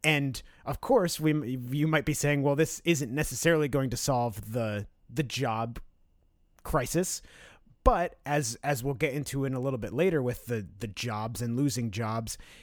and of course we you might be saying well this isn't necessarily going to solve the the job crisis but as as we'll get into in a little bit later with the the jobs and losing jobs